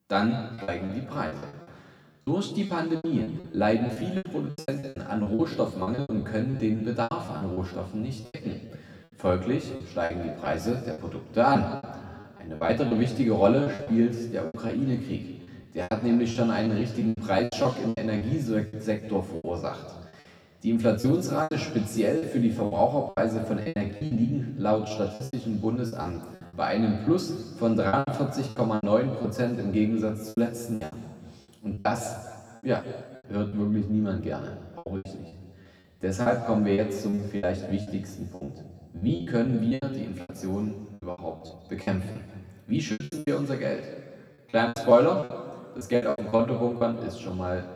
dann steigen die Preise. Durch die Pandemie leiden viele Produzenten an Rohstoffmangel und können den Bedarf an Rohstoffen nicht decken. Folglich steigen die Preise der Produkte an. Eine weitere wichtige Rolle spielt der Ukraine-Krieg. Der hat nämlich schon einen richtigen Preisschock im Energiesektor verursacht. Die Inflationsrate speziell für die Verbraucherpreise von Energie liegen laut Statistischem Bundesamt bei einem Plus von 43,9% im Gegensatz zu letzten Jahr. Und das ja, hört wirklich niemand gerne, auch ich nicht. Deshalb kommen wir jetzt zum vielleicht wichtigsten Punkt. Wie können wir die Inflation überhaupt bekämpfen? Wie schützen wir unser Geld? Kleiner Spoiler: Das Geld auf dem Kontobunkern ist schon mal